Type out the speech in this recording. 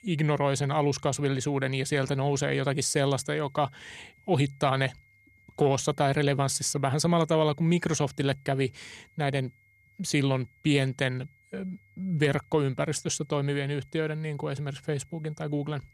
ignoroi sen aluskasvillisuuden ja sieltä nousee jotakin sellaista, joka ohittaa ne koossa tai relevanssissa. Vähän samalla tavalla kuin Microsoftille kävi näiden silloin pienten verkkoympäristössä toimivien yhtiöiden, niin kuin esimerkiksi Facebookin tai Googlen